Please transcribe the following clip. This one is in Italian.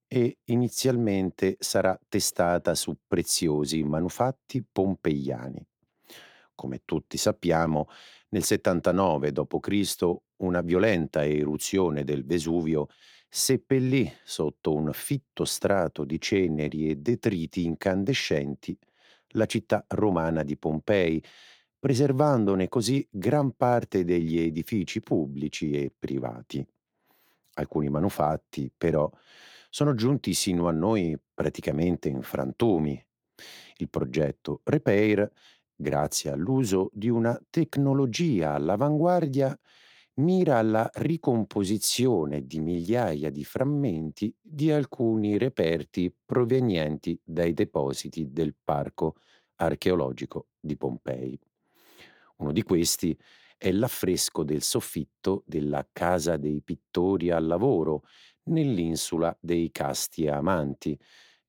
e inizialmente sarà testata su preziosi manufatti pompeiani. Come tutti sappiamo, nel 79 d.C., una violenta eruzione del Vesuvio seppellì sotto un fitto strato di ceneri e detriti incandescenti la città romana di Pompei, preservandone così gran parte degli edifici pubblici e privati. Alcuni manufatti, però, sono giunti sino a noi praticamente in frantumi. Il progetto Repair Grazie all'uso di una tecnologia all'avanguardia, mira alla ricomposizione di migliaia di frammenti di alcuni reperti provenienti dai depositi del Parco Archeologico di Pompei. Uno di questi è l'affresco del soffitto della Casa dei Pittori al Lavoro nell'insula dei Casti Amanti.